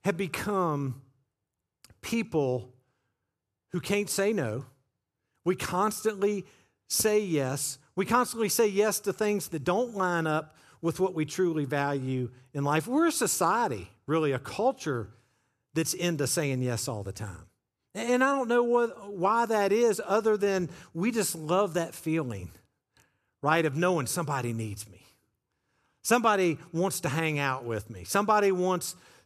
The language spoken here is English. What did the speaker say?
have become people who can't say no we constantly say yes we constantly say yes to things that don't line up with what we truly value in life we're a society really a culture that's into saying yes all the time and i don't know why that is other than we just love that feeling right of knowing somebody needs me Somebody wants to hang out with me. Somebody wants